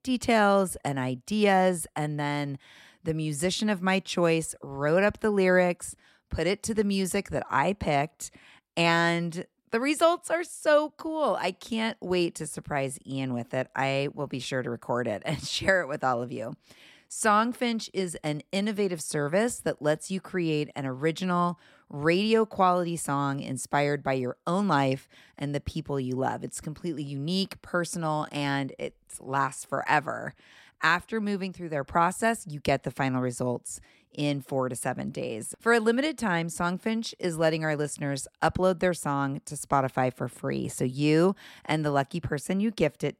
details and ideas, and then the musician of my choice wrote up the lyrics. Put it to the music that I picked, and the results are so cool. I can't wait to surprise Ian with it. I will be sure to record it and share it with all of you. Songfinch is an innovative service that lets you create an original radio quality song inspired by your own life and the people you love. It's completely unique, personal, and it lasts forever. After moving through their process, you get the final results in four to seven days. For a limited time, Songfinch is letting our listeners upload their song to Spotify for free. So you and the lucky person you gift it